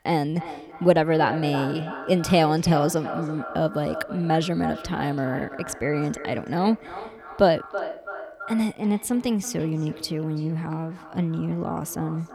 and whatever that may entail entails a of like measurement of time or experience, I don't know but and and it's something so unique too when you have a new loss